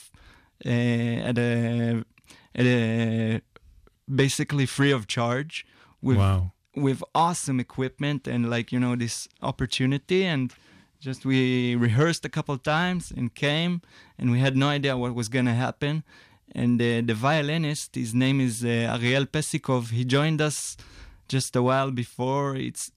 uh, at a at a basically free of charge with, wow with awesome equipment and like you know this opportunity and just we rehearsed a couple times and came and we had no idea what was gonna happen and uh, the violinist his name is uh, Ariel Pesikov he joined us just a while before it's